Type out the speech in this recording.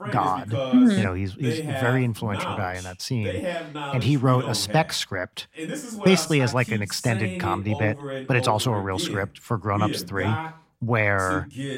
god. Mm-hmm. You know, he's he's a very influential guy in that scene. And he wrote a spec script, basically as like an extended comedy bit, but it's also a real script for Grown Ups Three, where